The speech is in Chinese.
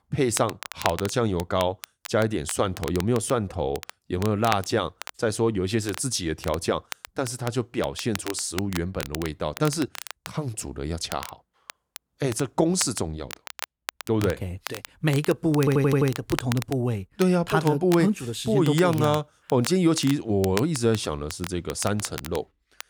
配上好的酱油膏，加一点蒜头、嗯，有没有蒜头？有没有辣酱？再说有一些是自己的调酱。但是它就表现出食物原本的味道，但是烫煮的要恰好，哎、欸，这工是重要的，对不对？Okay, 对，每一个部位的不同的部位，对呀、啊，的不同部位不一样啊。样啊哦，你今天尤其我一直在想的是这个三层肉，嗯